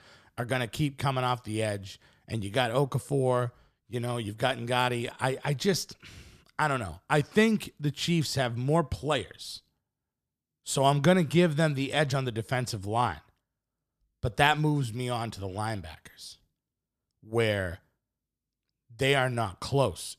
are going to keep coming off the edge. And you got Okafor. You know, you've gotten Gotti. I I just I don't know. I think the Chiefs have more players. So I'm gonna give them the edge on the defensive line. But that moves me on to the linebackers, where they are not close.